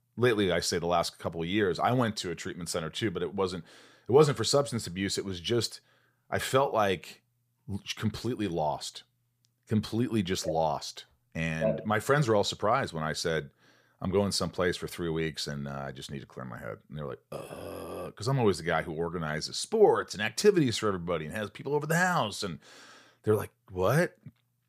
lately I say the last couple of years, I went to a treatment center too, but it wasn't it wasn't for substance abuse. It was just I felt like completely lost, completely just lost. And my friends were all surprised when I said I'm going someplace for three weeks and uh, I just need to clear my head. And they're like, because I'm always the guy who organizes sports and activities for everybody and has people over the house. And they're like, what?